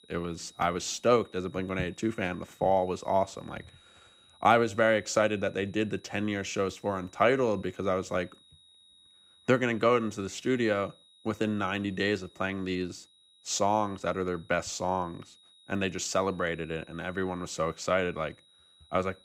It was, I was stoked as a Blink 182 fan. The fall was awesome. Like, I was very excited that they did the 10 year shows for Untitled because I was like, they're going to go into the studio within 90 days of playing these songs that are their best songs and they just celebrated it and everyone was so excited. Like I was like,